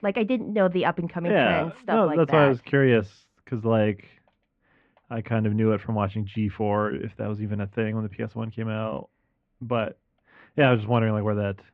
Like, I didn't know the up and coming yeah, trends stuff no, like that's that. That's why I was curious because, like, I kind of knew it from watching G four if that was even a thing when the PS one came out. But yeah, I was just wondering like where that